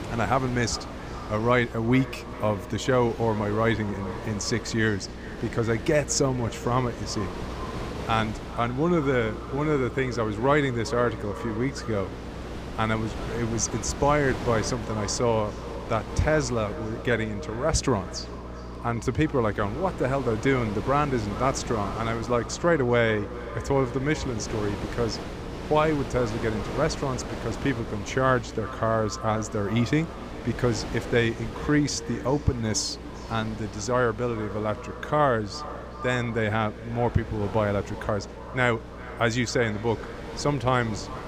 and i haven't missed a write, a week of the show or my writing in in 6 years because i get so much from it you see and and one of the one of the things i was writing this article a few weeks ago and i was it was inspired by something i saw that tesla were getting into restaurants and so people are like, "Oh, what the hell are they 're doing the brand isn 't that strong and I was like straight away, I thought of the Michelin story because why would Tesla get into restaurants because people can charge their cars as they 're eating because if they increase the openness and the desirability of electric cars, then they have more people will buy electric cars now, as you say in the book, sometimes